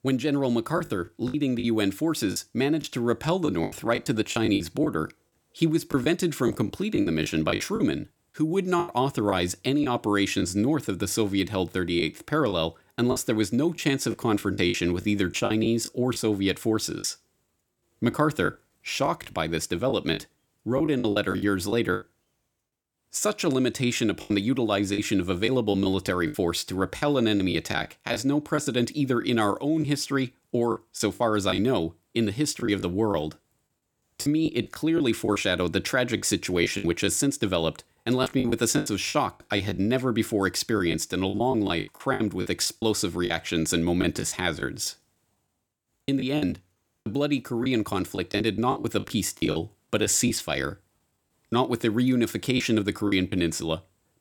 When General MacArthur, leading the UN forces, managed to repel the North right to the Chinese border, he was prevented from completing the mission by Truman, who would not authorize any operations north of the Soviet held 38th parallel unless there was no chance of confrontation with either Chinese or Soviet forces. MacArthur, shocked by this development, wrote in a letter years later Such a limitation upon the utilization of available military force to repel an enemy attack has no precedent either in our own history or, so far as I know, in the history of the world. To me, it clearly foreshadowed the tragic situation which has since developed and left me with a sense of shock I had never before experienced in a long life crammed with explosive reactions and momentous hazards. In the end, the bloody Korean conflict ended not with a peace deal, but a ceasefire. Not with the reunification of the Korean Peninsula,